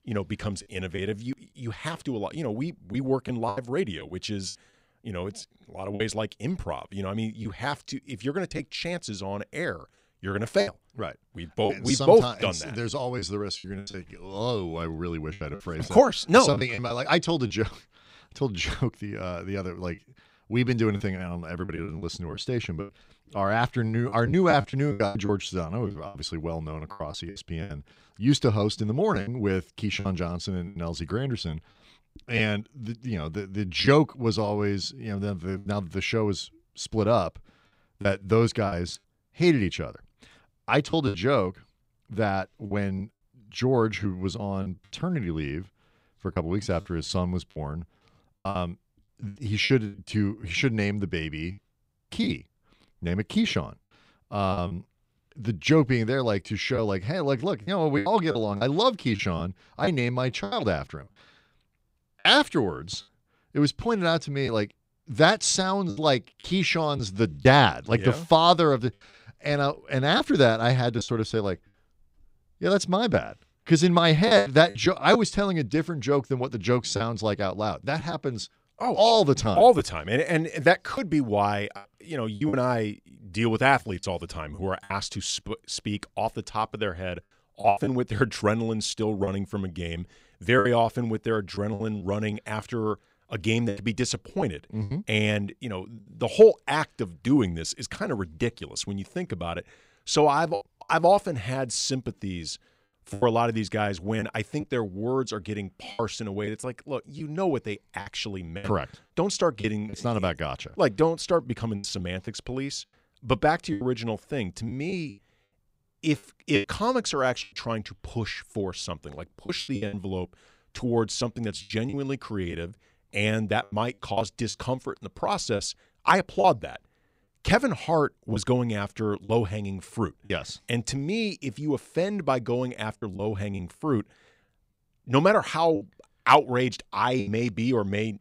you know, becomes innovative. You you have to allow. You know, we we work in live radio, which is, you know, it's a lot of ways like improv. You know, I mean, you have to if you're going to take chances on air, you're going to fail. Right. We both we both done that. There's always the risk you're going to say, oh, I really wish I'd a phrase of course that. no something in my like I told a joke, I told a joke the uh, the other like. We've been doing a thing, and everybody did not listen to our station, but our afternoon, our new afternoon guy, George Sisono, who's obviously well known across ESPN, used to host in the morning with Keyshawn Johnson and Elsie Granderson, and the you know the, the joke was always you know the, the, now that the show is split up that those guys hated each other. I told a joke that when George, who was on paternity leave for a couple of weeks after his son was born, um. He should to he should name the baby, Key, name it Keyshawn. Um, the joke being there, like to show, like hey, like look, you know, we all get along. I love Keyshawn. I name my child after him. Afterwards, it was pointed out to me, like that sounds like Keyshawn's the dad, like yeah. the father of the, and I, and after that, I had to sort of say, like, yeah, that's my bad, because in my head, that joke I was telling a different joke than what the joke sounds like out loud. That happens. Oh, all the time, all the time, and and that could be why you know you and I deal with athletes all the time who are asked to sp- speak off the top of their head, often with their adrenaline still running from a game, very often with their adrenaline running after a game that could be disappointed, mm-hmm. and you know the whole act of doing this is kind of ridiculous when you think about it. So I've I've often had sympathies. For a lot of these guys, when I think their words are getting parsed in a way that's like, look, you know what they actually meant. Correct. Don't start getting it's the, not about gotcha. Like, don't start becoming the semantics police. But back to your original thing. To me, if if comics are actually trying to push for something, like push the envelope towards something that's genuinely creative and that might cause discomfort in the process, I applaud that. Kevin Hart was going after low hanging fruit. Yes. And to me, if you offend by going after low hanging fruit, no matter how outraged I may be or may